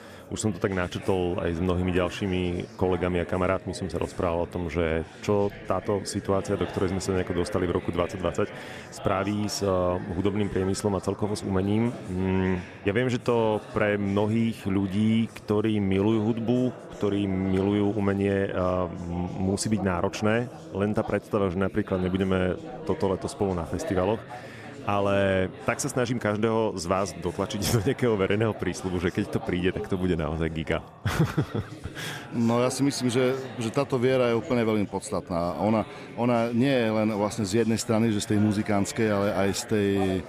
už som to tak načrtol aj s mnohými ďalšími kolegami a kamarátmi som sa rozprával o tom, že čo táto situácia, do ktorej sme sa nejako dostali v roku 2020, správy s hudobným priemyslom a celkovo s umením. Ja viem, že to pre mnohých ľudí, ktorí milujú hudbu, ktorí milujú umenie, musí byť náročné. Len tá predstava, že napríklad nebudeme toto leto spolu na festivaloch. Ale tak sa snažím každého z vás dotlačiť do nejakého verejného prísľubu, že keď to príde, tak to bude naozaj giga. no ja si myslím, že, že táto viera je úplne veľmi podstatná. Ona, ona nie je len vlastne z jednej strany, že z tej muzikánskej, ale aj z tej